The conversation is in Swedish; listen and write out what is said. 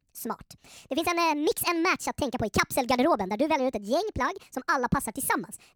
Smart. Det finns en mix and match att tänka på i kapselgarderoben där du väljer ut ett gäng plagg som alla passar tillsammans.